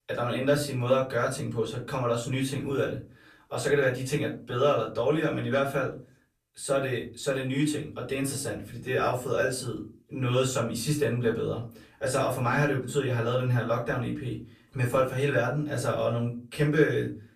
at når man ændrer sin måde at gøre ting på, så kommer der også nye ting ud af det. Og så kan det være, at de ting er bedre eller dårligere, men i hvert fald, så er det, så er det nye ting, og det er interessant, fordi det afføder altid noget, som i sidste ende bliver bedre. Altså, og for mig har det jo betydet, at jeg har lavet den her lockdown-EP med folk fra hele verden, altså, og nogle kæmpe,